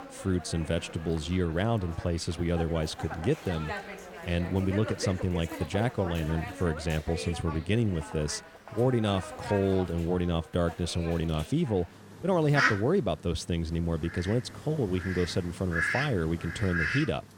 fruits and vegetables year round in places we otherwise couldn't get them and when we look at something like the jack o' lantern, for example, since we're beginning with this, warding off cold and warding off darkness and warding off evil, we don't really have to worry about those things anymore because when it's cold, we can go sit in front of a fire, we can turn the heat up.